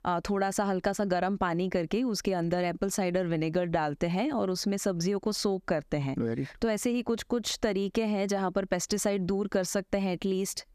थोड़ा सा हल्का सा गर्म पानी करके उसके अंदर एप्पल साइडर विनेगर डालते हैं और उसमें सब्जियों को सोक करते हैं Very. तो ऐसे ही कुछ कुछ तरीके हैं जहाँ पर पेस्टिसाइड दूर कर सकते हैं एटलीस्ट